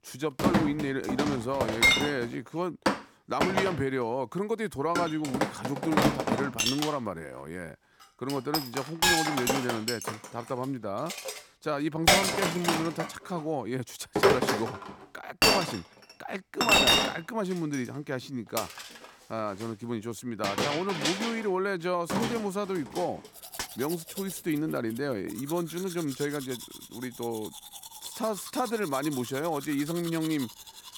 주접 떨고 있네, 이러면서. 예, 그래야지. 그건 남을 위한 배려. 그런 것들이 돌아가지고 우리 가족들도 다 배려를 받는 거란 말이에요. 예. 그런 것들은 진짜 홍군용을 좀 내줘야 되는데 참 답답합니다. 자, 이 방송 함께 하시는 분들은 다 착하고, 예, 주차 잘 하시고, 깔끔하신, 깔끔하다. 깔끔하신 분들이 함께 하시니까, 아, 저는 기분이 좋습니다. 자, 오늘 목요일이 원래 저 성대모사도 있고, 명수 초이스도 있는 날인데요. 이번 주는 좀 저희가 이제 우리 또 스타, 스타들을 스타 많이 모셔요. 어제 이성민 형님,